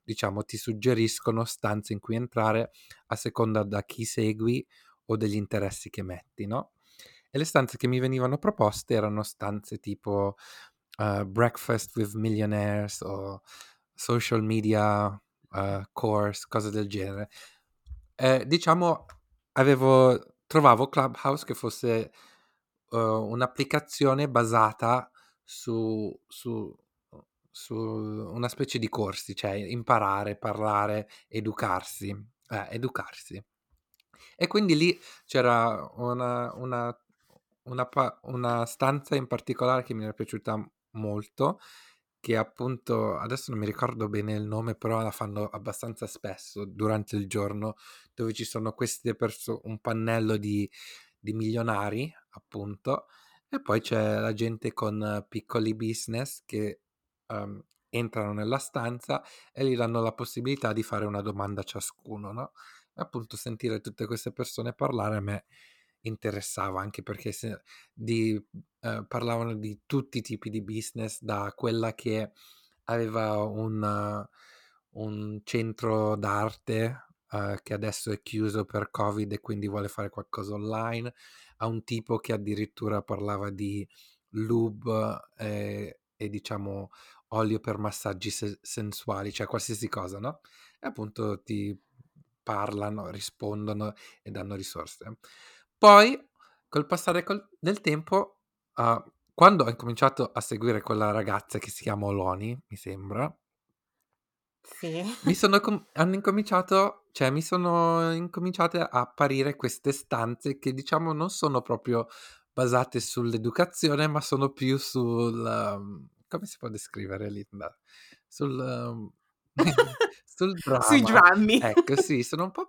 diciamo, ti suggeriscono stanze in cui entrare a seconda da chi segui o degli interessi che metti, no? E le stanze che mi venivano proposte erano stanze tipo uh, Breakfast with Millionaires o social media uh, course, cose del genere. Eh, diciamo avevo, trovavo Clubhouse che fosse uh, un'applicazione basata su, su, su una specie di corsi, cioè imparare, parlare, educarsi eh, educarsi. E quindi lì c'era una. una una, pa- una stanza in particolare che mi è piaciuta m- molto, che appunto adesso non mi ricordo bene il nome, però la fanno abbastanza spesso durante il giorno dove ci sono queste persone, un pannello di-, di milionari, appunto. E poi c'è la gente con piccoli business che um, entrano nella stanza e gli danno la possibilità di fare una domanda a ciascuno no? e appunto, sentire tutte queste persone parlare a me. Interessava anche perché se, di, uh, parlavano di tutti i tipi di business, da quella che aveva un, uh, un centro d'arte uh, che adesso è chiuso per COVID, e quindi vuole fare qualcosa online, a un tipo che addirittura parlava di lube e, e diciamo olio per massaggi se- sensuali, cioè qualsiasi cosa, no? E appunto ti parlano, rispondono e danno risorse. Poi, col passare col- del tempo, uh, quando ho incominciato a seguire quella ragazza che si chiama Oloni, mi sembra, sì. mi sono, com- hanno incominciato, cioè mi sono incominciate a apparire queste stanze che diciamo non sono proprio basate sull'educazione ma sono più sul, um, come si può descrivere Linda? Sul, um, sul drama. Sui drammi. Ecco sì, sono un